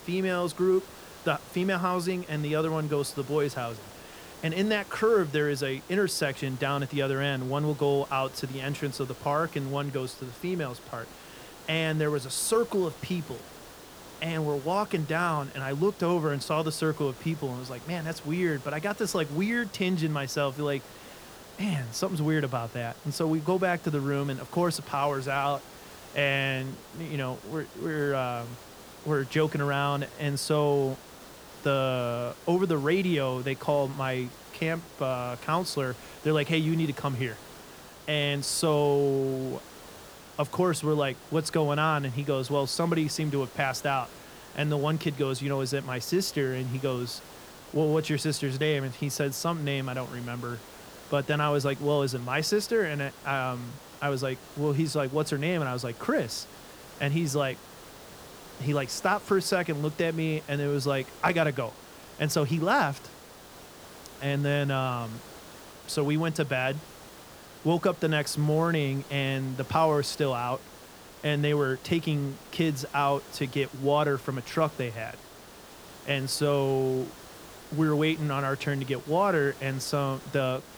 females' group, the female housing, and the other one goes to the boys' housing. And in that curve, there is a intersection down at the other end. One will go out to the entrance of the park, and one goes to the females' part. And there was a circle of people, and we're walking down, and I looked over and saw the circle of people, and was like, "Man, that's weird." But I got this like weird tinge in myself, like. Man, something's weird about that. And so we go back to the room, and of course the power's out. And you know we're we're um, we're joking around. And so the over the radio they call my camp uh, counselor. They're like, "Hey, you need to come here." And so of course we're like, "What's going on?" And he goes, "Well, somebody seemed to have passed out." And the one kid goes, "You know, is it my sister?" And he goes, "Well, what's your sister's name?" And he said some name I don't remember but then i was like well is it my sister and um, i was like well he's like what's her name and i was like chris and he's like he like stopped for a second looked at me and it was like i gotta go and so he left and then um, so we went to bed woke up the next morning and the power is still out and they were taking kids out to get water from a truck they had and so we were waiting on our turn to get water and some the